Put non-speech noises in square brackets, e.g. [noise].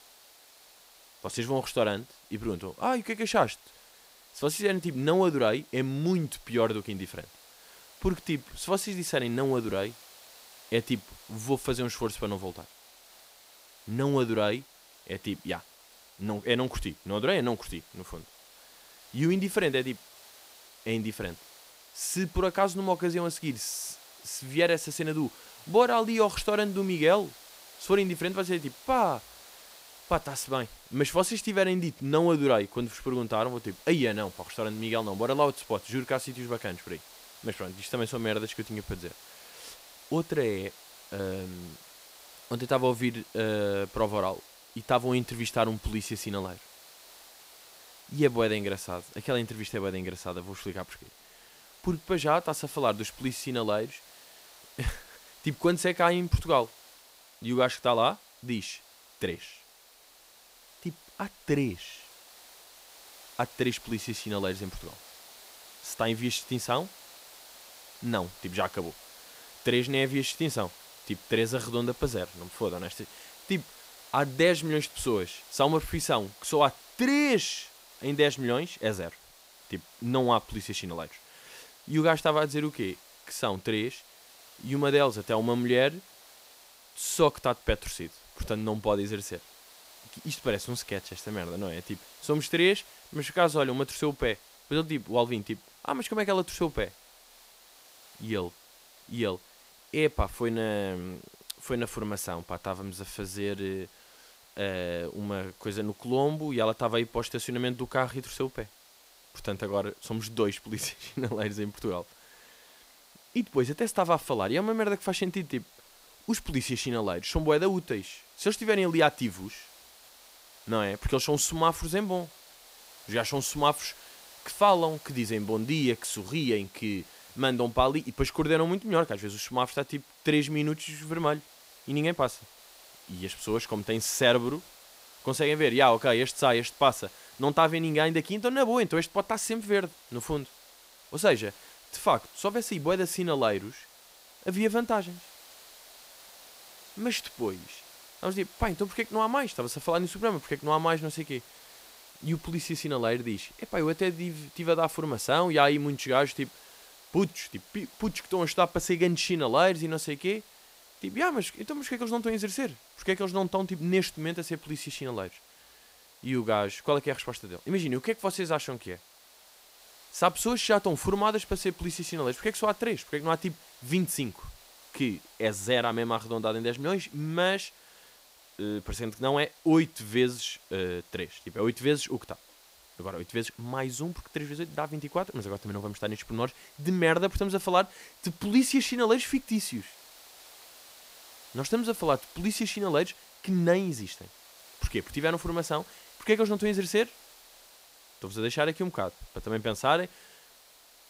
Vocês vão ao restaurante e perguntam: Ai, ah, o que é que achaste? Se vocês disserem tipo, não adorei, é muito pior do que indiferente. Porque tipo, se vocês disserem não adorei, é tipo, vou fazer um esforço para não voltar. Não adorei, é tipo, já. Yeah. Não, é não curti. Não adorei, é não curti, no fundo. E o indiferente é tipo, é indiferente. Se por acaso numa ocasião a seguir, se, se vier essa cena do, bora ali ao restaurante do Miguel, se for indiferente, vai dizer tipo, pá. Pá, está-se bem, mas se vocês tiverem dito não adorei quando vos perguntaram, vou tipo aí não, para o restaurante Miguel não, bora lá ao spot juro que há sítios bacanos por aí, mas pronto, isto também são merdas que eu tinha para dizer. Outra é um, ontem estava a ouvir uh, prova oral e estavam a entrevistar um polícia sinaleiro e a é boeda engraçada, aquela entrevista é boeda é engraçada, vou explicar porquê, porque para já está-se a falar dos polícias sinaleiros, [laughs] tipo quando se é cá em Portugal e o gajo que está lá diz 3. Há três. há três polícias sinaleiras em Portugal. Se está em vias de extinção, não. Tipo, já acabou. Três nem é vias de extinção. Tipo, 3 arredonda para zero. Não me fodam. Tipo, há 10 milhões de pessoas. Se há uma profissão que só há três em 10 milhões, é zero. Tipo, não há polícias sinaleiras. E o gajo estava a dizer o quê? Que são três. E uma delas, até uma mulher, só que está de petrocido. Portanto, não pode exercer. Isto parece um sketch, esta merda, não é? Tipo, somos três, mas por acaso, olha, uma torceu o pé. Depois ele, tipo, o Alvin tipo, ah, mas como é que ela torceu o pé? E ele, e ele, epá, foi na, foi na formação, pá, estávamos a fazer uh, uma coisa no Colombo e ela estava aí para o estacionamento do carro e torceu o pé. Portanto, agora somos dois polícias chinaleiros em Portugal. E depois até se estava a falar, e é uma merda que faz sentido, tipo, os polícias chinaleiros são boeda úteis, se eles estiverem ali ativos. Não é? Porque eles são semáforos em bom. Já são semáforos que falam, que dizem bom dia, que sorriem, que mandam para ali, E depois coordenam muito melhor. Que às vezes o semáforo está tipo 3 minutos vermelho e ninguém passa. E as pessoas, como têm cérebro, conseguem ver, já yeah, ok, este sai, este passa. Não está a ver ninguém daqui, então não é boa, então este pode estar sempre verde, no fundo. Ou seja, de facto, se houvesse aí de sinaleiros, havia vantagens. Mas depois. Estávamos tipo, a dizer, pá, então porquê é que não há mais? Estavas a falar no supremo, porquê é que não há mais, não sei o quê. E o polícia sinaleiro diz: é pá, eu até estive a dar formação e há aí muitos gajos tipo, putos, tipo, putos que estão a estudar para serem grandes sinaleiros e não sei o quê. Tipo, ah mas então porquê é que eles não estão a exercer? Porquê é que eles não estão tipo, neste momento a ser polícia sinaleiros? E o gajo, qual é que é a resposta dele? Imaginem, o que é que vocês acham que é? Se há pessoas que já estão formadas para ser polícia sinaleiras, porquê é que só há três? Porquê é que não há tipo 25? Que é zero à mesma arredondada em 10 milhões, mas. Uh, parecendo que não, é 8 vezes uh, 3. Tipo, é 8 vezes o que está. Agora, 8 vezes mais 1, porque 3 vezes 8 dá 24. Mas agora também não vamos estar nestes pormenores de merda, porque estamos a falar de polícias chinaleiros fictícios. Nós estamos a falar de polícias chinaleiros que nem existem. Porquê? Porque tiveram formação. Porquê é que eles não estão a exercer? Estou-vos a deixar aqui um bocado, para também pensarem.